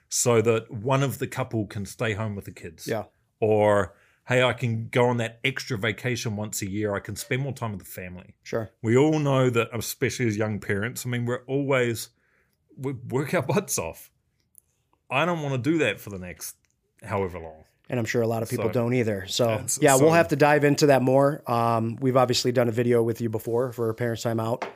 so that one of the couple can stay home with the kids yeah or. Hey, I can go on that extra vacation once a year. I can spend more time with the family. Sure. We all know that, especially as young parents, I mean, we're always, we work our butts off. I don't wanna do that for the next however long. And I'm sure a lot of people so, don't either. So, yeah, so, we'll have to dive into that more. Um, we've obviously done a video with you before for a Parents' Time Out.